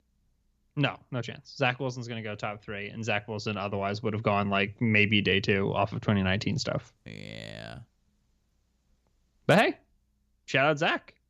No, no chance. Zach Wilson's going to go top three, and Zach Wilson otherwise would have gone like maybe day two off of twenty nineteen stuff. Yeah, but hey, shout out Zach,